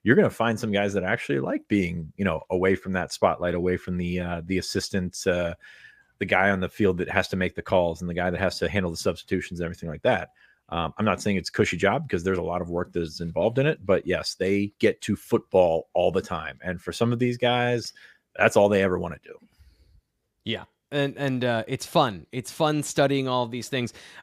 you're gonna find some guys that actually like being you know away from that spotlight, away from the uh, the assistant, uh, the guy on the field that has to make the calls and the guy that has to handle the substitutions and everything like that. Um, i'm not saying it's a cushy job because there's a lot of work that's involved in it but yes they get to football all the time and for some of these guys that's all they ever want to do yeah and and uh, it's fun it's fun studying all of these things